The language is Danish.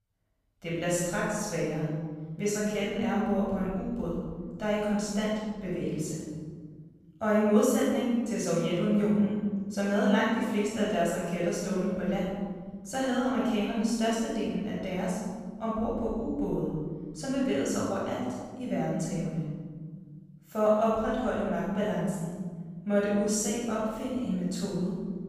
Det bliver straks sværere, hvis raketten er ombord på en ubåd, der er i konstant bevægelse. Og i modsætning til Sovjetunionen, som havde langt de fleste af deres raketter stående på land, så havde amerikanerne største delen af deres ombord på ubåde, som bevægede sig overalt i verdenshavene. For at opretholde magtbalancen, måtte USA opfinde en metode,